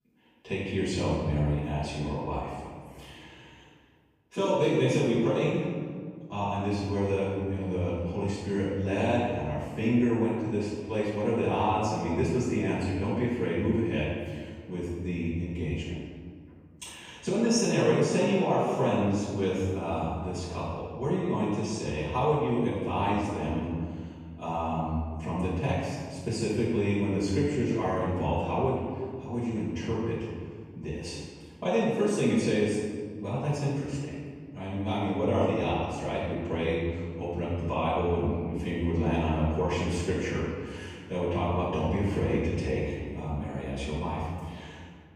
take to yourself Mary as your wife. So they, they said, We prayed, uh, and this is where the, you know, the Holy Spirit led, and our finger went to this place. What are the odds? I mean, this was the answer. Don't be afraid, move ahead with the engagement. So in this scenario, say you are friends with uh, this couple. What are you going to say? How would you advise them um, from the text, specifically when the scriptures are involved? How would how would you interpret this? Well, I think the first thing you'd say is, "Well, that's interesting." I mean, I mean, what are the odds, right? You would pray, open up the Bible, and your finger would land on a portion of scripture that would talk about don't be afraid to take uh, Mary as your wife.